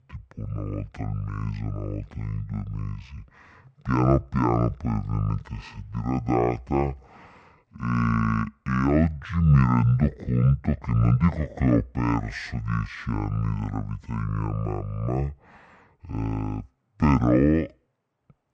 tipo una volta al mese, una volta ogni due mesi. Piano piano poi, ovviamente, si è diradata. E, e oggi mi rendo conto che, non dico che ho perso dieci anni della vita di mia mamma. Eh, però,